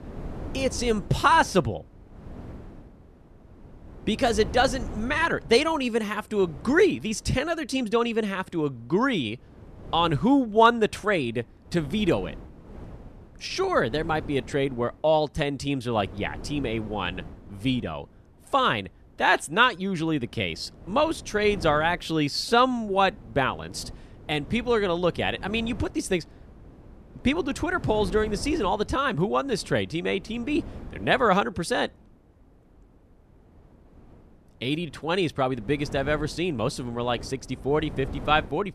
It's impossible. Because it doesn't matter. They don't even have to agree. These 10 other teams don't even have to agree on who won the trade to veto it. Sure, there might be a trade where all 10 teams are like, yeah, team A won, veto. Fine. That's not usually the case. Most trades are actually somewhat balanced, and people are going to look at it. I mean, you put these things, people do Twitter polls during the season all the time. Who won this trade? Team A, team B? They're never 100%. 80 to 20 is probably the biggest I've ever seen. Most of them are like 60 40, 55,